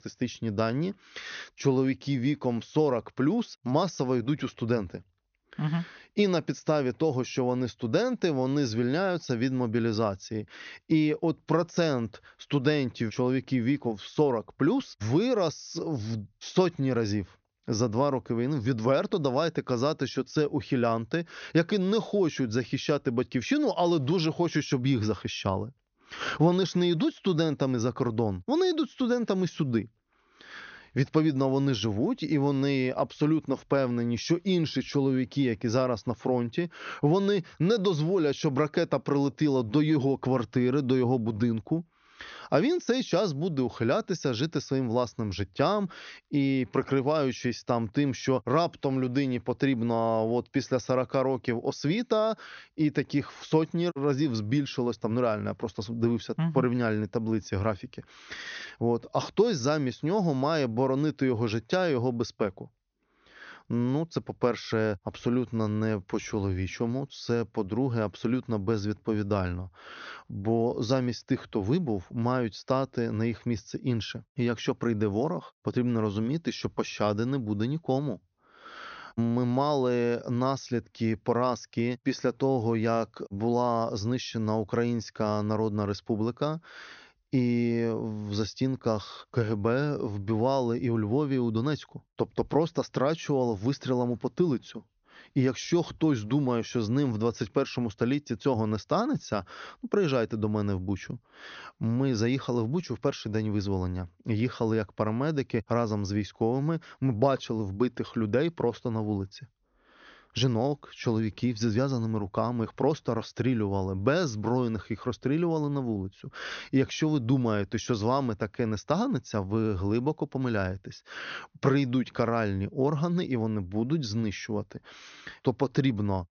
дані чоловіки віком 40 масово йдуть у студенти. Угу. І на підставі того, що вони студенти, вони звільняються від мобілізації. І от процент студентів чоловіків віком 40+, вираз в сотні разів. За два роки війни відверто давайте казати, що це ухілянти, які не хочуть захищати батьківщину, але дуже хочуть, щоб їх захищали. Вони ж не йдуть студентами за кордон, вони йдуть студентами сюди. Відповідно, вони живуть і вони абсолютно впевнені, що інші чоловіки, які зараз на фронті, вони не дозволять, щоб ракета прилетіла до його квартири, до його будинку. А він цей час буде ухилятися, жити своїм власним життям і прикриваючись там тим, що раптом людині потрібно от, після 40 років освіта, і таких в сотні разів збільшилось. Там нереально, ну, я просто дивився порівняльні таблиці графіки. От, а хтось замість нього має боронити його життя і його безпеку. Ну, це по перше, абсолютно не по чоловічому. Це по-друге, абсолютно безвідповідально. Бо замість тих, хто вибув, мають стати на їх місце інше. І якщо прийде ворог, потрібно розуміти, що пощади не буде нікому. Ми мали наслідки поразки після того, як була знищена Українська Народна Республіка. І в застінках КГБ вбивали і у Львові, і у Донецьку, тобто просто страчували вистрілам у потилицю. І якщо хтось думає, що з ним в 21 столітті цього не станеться, ну приїжджайте до мене в Бучу. Ми заїхали в Бучу в перший день визволення. Їхали як парамедики разом з військовими. Ми бачили вбитих людей просто на вулиці. Жінок, чоловіків зі зв'язаними руками їх просто розстрілювали без збройних їх розстрілювали на вулицю. І якщо ви думаєте, що з вами таке не станеться, ви глибоко помиляєтесь. Прийдуть каральні органи, і вони будуть знищувати. То потрібно